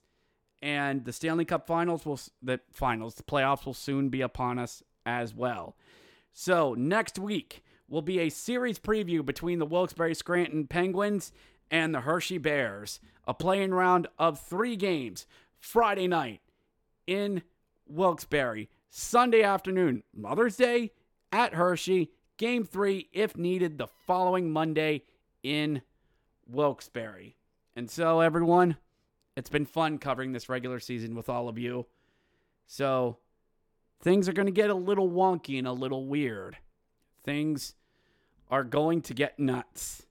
and the Stanley Cup Finals will the finals. The playoffs will soon be upon us. As well. So next week will be a series preview between the Wilkes-Barre Scranton Penguins and the Hershey Bears. A playing round of three games Friday night in Wilkes-Barre, Sunday afternoon, Mother's Day at Hershey. Game three, if needed, the following Monday in Wilkes-Barre. And so, everyone, it's been fun covering this regular season with all of you. So. Things are going to get a little wonky and a little weird. Things are going to get nuts.